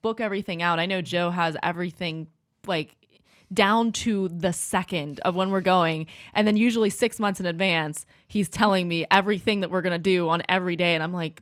book everything out. I know Joe has everything like down to the second of when we're going and then usually 6 months in advance he's telling me everything that we're going to do on every day and I'm like